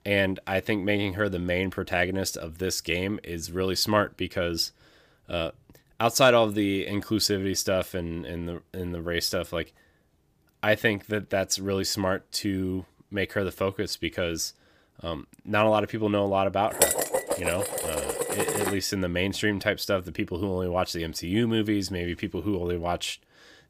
And I think making her the main protagonist of this game is really smart because uh, outside all of the inclusivity stuff and, and the, in the race stuff, like I think that that's really smart to make her the focus because um, not a lot of people know a lot about her, you know uh, it, at least in the mainstream type stuff, the people who only watch the MCU movies, maybe people who only watched